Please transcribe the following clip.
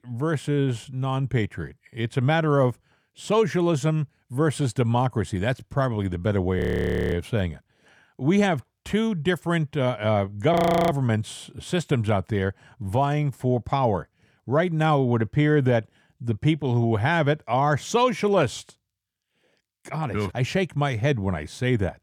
versus non patriot. It's a matter of Socialism versus democracy. That's probably the better way of saying it. We have two different uh, uh, governments, systems out there vying for power. Right now, it would appear that the people who have it are socialist. God, it's, I shake my head when I say that.